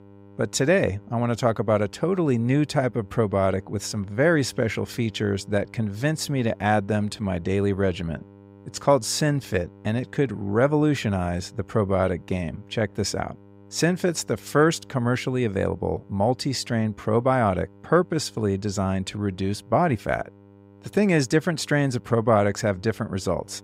But today, I want to talk about a totally new type of probiotic with some very special features that convince me to add them to my daily regimen. It's called SinFit, and it could revolutionize the probiotic game. Check this out. Synfit's the first commercially available multi-strain probiotic purposefully designed to reduce body fat. The thing is different strains of probiotics have different results.